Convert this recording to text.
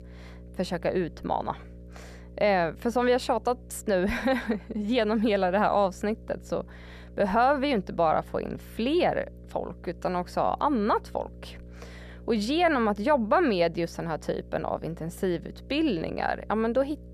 försöka utmana. För som vi har tjatat nu, genom hela det här avsnittet så behöver vi inte bara få in fler folk, utan också annat folk. Och Genom att jobba med just den här typen av intensivutbildningar ja, men då